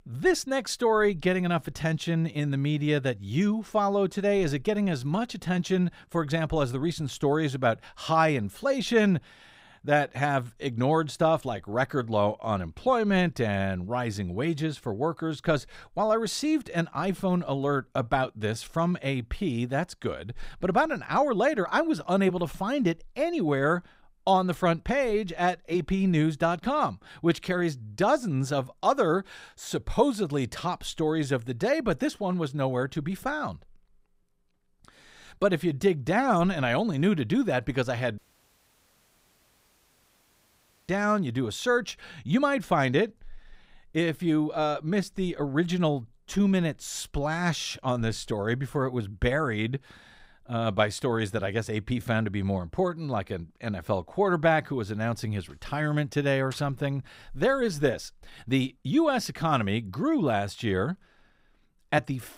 this next story getting enough attention in the media that you follow today? Is it getting as much attention, for example, as the recent stories about high inflation that have ignored stuff like record low unemployment and rising wages for workers? Because while I received an iPhone alert about this from AP, that's good, but about an hour later, I was unable to find it anywhere. On the front page at apnews.com, which carries dozens of other supposedly top stories of the day, but this one was nowhere to be found. But if you dig down, and I only knew to do that because I had down, you do a search, you might find it. If you uh, missed the original two minute splash on this story before it was buried, uh, by stories that I guess AP found to be more important, like an NFL quarterback who was announcing his retirement today or something. There is this the U.S. economy grew last year at the